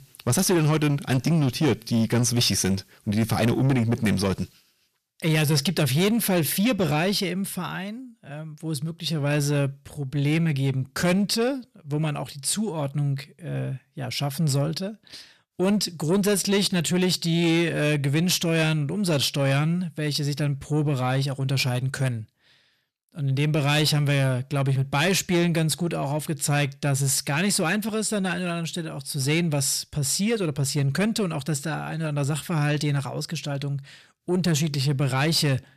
was hast du denn heute an Dingen notiert, die ganz wichtig sind und die die Vereine unbedingt mitnehmen sollten? Ja, also es gibt auf jeden Fall vier Bereiche im Verein, äh, wo es möglicherweise Probleme geben könnte, wo man auch die Zuordnung äh, ja, schaffen sollte. Und grundsätzlich natürlich die äh, Gewinnsteuern und Umsatzsteuern, welche sich dann pro Bereich auch unterscheiden können. Und in dem Bereich haben wir, glaube ich, mit Beispielen ganz gut auch aufgezeigt, dass es gar nicht so einfach ist, an der einen oder anderen Stelle auch zu sehen, was passiert oder passieren könnte und auch, dass der eine oder andere Sachverhalt je nach Ausgestaltung unterschiedliche Bereiche